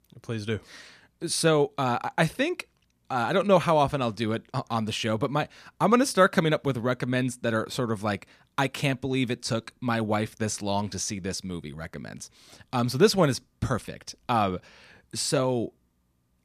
please do so uh, i think uh, i don't know how often i'll do it on the show but my i'm gonna start coming up with recommends that are sort of like i can't believe it took my wife this long to see this movie recommends um, so this one is perfect uh, so